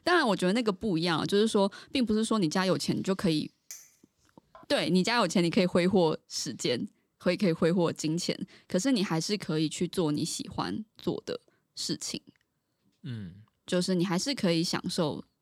。当然，我觉得那个不一样，就是说，并不是说你家有钱你就可以，对你家有钱你可以挥霍时间，可以可以挥霍金钱，可是你还是可以去做你喜欢做的事情。嗯，就是你还是可以享受。